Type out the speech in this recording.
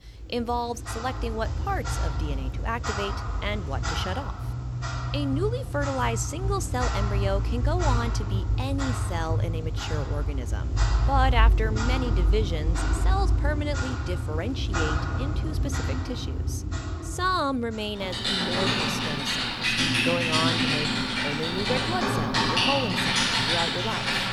involves selecting what parts of DNA to activate and what to shut off. A newly fertilized single cell embryo can go on to be any cell in a mature organism. But after many divisions, cells permanently differentiate into specific tissues. Some remain as immortal stem cells, going on to make only new red blood cells or colon cells throughout your life.